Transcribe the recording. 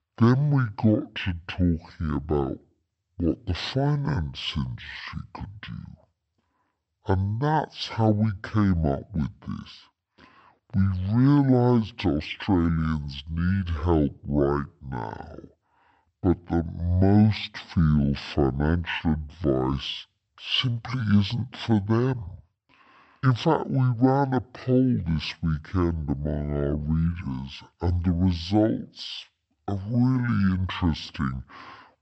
Then we got to talking about what the finance industry could do. And that's how we came up with this. We realized Australians need help right now, but that most feel financial advice simply isn't for them. In fact, we ran a poll this weekend among our readers, and the results are really interesting.